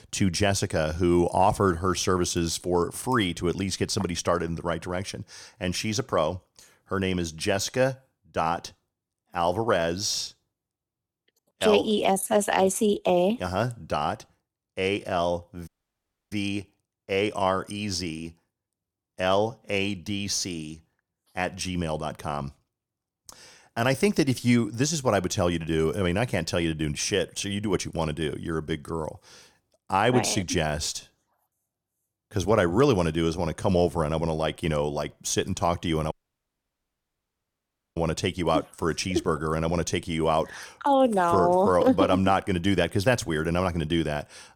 to Jessica, who offered her services for free to at least get somebody started in the right direction. And she's a pro. Her name is Jessica.Alvarez. J-E-S-S-I-C-A. Uh-huh. Dot A-L-V-A-R-E-Z-L-A-D-C at gmail.com. And I think that if you, this is what I would tell you to do. I mean, I can't tell you to do shit, so you do what you want to do. You're a big girl. I would suggest because what I really want to do is want to come over and I want to like you know like sit and talk to you and I want to take you out for a cheeseburger and I want to take you out. Oh no! But I'm not going to do that because that's weird, and I'm not going to do that.